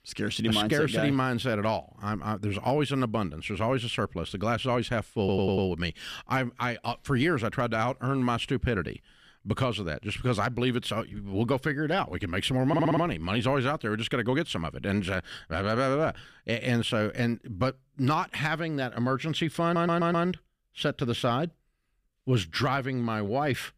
scarcity a mindset scarcity mindset at all i'm I, there's always an abundance there's always a surplus the glass is always half full with me i i uh, for years i tried to out earn my stupidity because of that just because i believe it's uh, we'll go figure it out we can make some more money money's always out there we're just gonna go get some of it and blah, blah, blah, blah, blah. and so and but not having that emergency fund set to the side was driving my wife